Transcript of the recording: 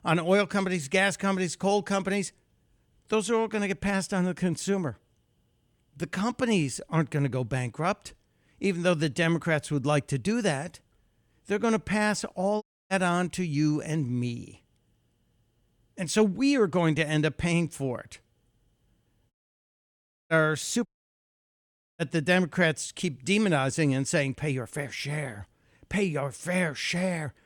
on oil companies, gas companies, coal companies, those are all going to get passed on to the consumer. The companies aren't going to go bankrupt. Even though the Democrats would like to do that, they're going to pass all that on to you and me. And so we are going to end up paying for it. are super that the Democrats keep demonizing and saying, pay your fair share, pay your fair share,